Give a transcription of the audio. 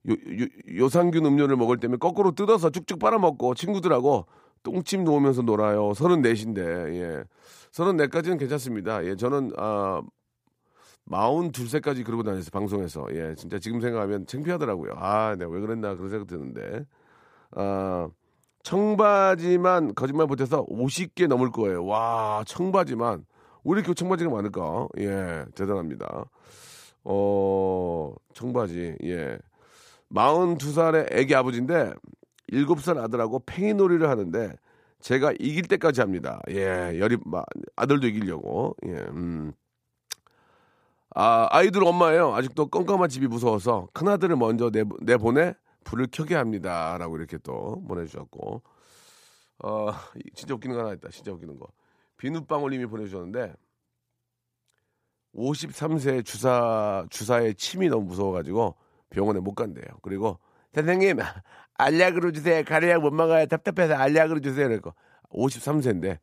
요 요산균 음료를 먹을 때면 거꾸로 뜯어서 쭉쭉 빨아 먹고 친구들하고 똥침 놓으면서 놀아요. 서른 네신인데 예. 서른 네까지는 괜찮습니다. 예. 저는 아 42세까지 그러고 다녔어 방송에서. 예, 진짜 지금 생각하면 창피하더라고요. 아, 네, 왜 그랬나, 그런 생각 드는데. 어, 청바지만, 거짓말 못해서 50개 넘을 거예요. 와, 청바지만, 우리 교 청바지가 많을까? 예, 대단합니다. 어, 청바지, 예. 42살의 아기 아버지인데, 7살 아들하고 팽이 놀이를 하는데, 제가 이길 때까지 합니다. 예, 여립, 아들도 이기려고, 예, 음. 아~ 아이들 엄마예요 아직도 껌껌한 집이 무서워서 큰아들을 먼저 내보내 불을 켜게 합니다라고 이렇게 또 보내주셨고 어~ 진짜 웃기는 거 하나 있다 진짜 웃기는 거 비눗방울님이 보내주셨는데 (53세) 주사 주사의 침이 너무 무서워가지고 병원에 못 간대요 그리고 선생님 알약으로 주세요 가래약못먹어요 답답해서 알약으로 주세요 할거 (53세인데)